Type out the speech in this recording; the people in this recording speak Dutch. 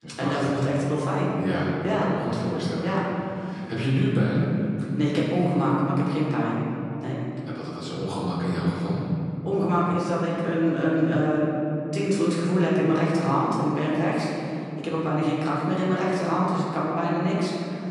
en dat voelt echt heel fijn. Ja, dat ja. kan ik me goed voorstellen. Ja. Heb je nu pijn? Nee, ik heb ongemak, maar ik heb geen pijn. Nee. En wat, wat is ongemak in jouw geval? Ongemak is dat ik een, een uh, tintelend gevoel heb in mijn rechterhand. En ik ben rechts. Ik heb ook bijna geen kracht meer in mijn rechterhand. Dus ik kan bijna niks.